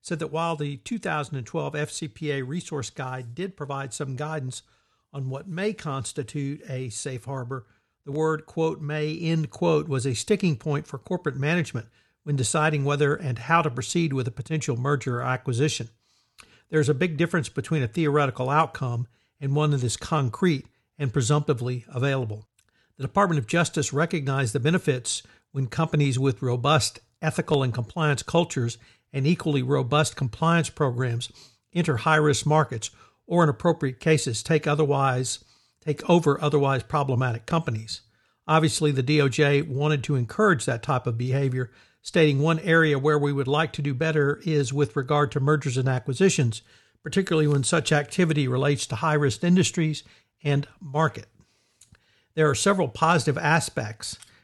said that while the 2012 FCPA Resource Guide did provide some guidance on what may constitute a safe harbor, the word, quote, may end quote, was a sticking point for corporate management when deciding whether and how to proceed with a potential merger or acquisition. There's a big difference between a theoretical outcome and one that is concrete and presumptively available. The Department of Justice recognized the benefits when companies with robust ethical and compliance cultures and equally robust compliance programs enter high risk markets or in appropriate cases take otherwise take over otherwise problematic companies. Obviously the DOJ wanted to encourage that type of behavior Stating one area where we would like to do better is with regard to mergers and acquisitions, particularly when such activity relates to high risk industries and market. There are several positive aspects,